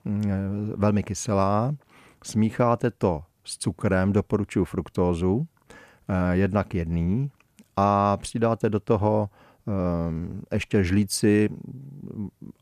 velmi kyselá. Smícháte to s cukrem, doporučuju fruktózu, eh, jednak jedný a přidáte do toho eh, ještě žlíci